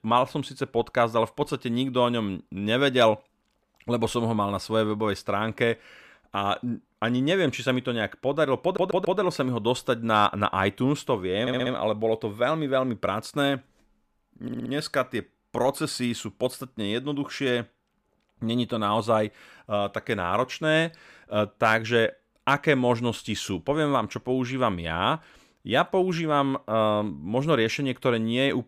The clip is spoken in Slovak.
mal som síce podcast, ale v podstate nikto o ňom nevedel, lebo som ho mal na svojej webovej stránke a ani neviem, či sa mi to nejak podarilo. Podarilo sa mi ho dostať na, na iTunes, to viem, ale bolo to veľmi, veľmi pracné. Dneska tie procesy sú podstatne jednoduchšie. Není to naozaj uh, také náročné. Uh, takže aké možnosti sú? Poviem vám, čo používam ja. Ja používam uh, možno riešenie, ktoré nie je